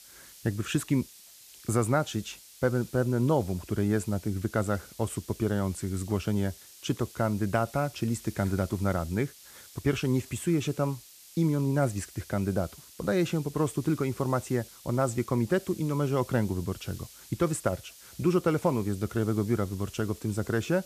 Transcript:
jakby wszystkim zaznaczyć pewne, pewne nowum, które jest na tych wykazach osób popierających zgłoszenie, czy to kandydata, czy listy kandydatów na radnych. Po pierwsze, nie wpisuje się tam imion i nazwisk tych kandydatów. Podaje się po prostu tylko informacje o nazwie komitetu i numerze okręgu wyborczego. I to wystarczy. Dużo telefonów jest do Krajowego Biura Wyborczego w tym zakresie,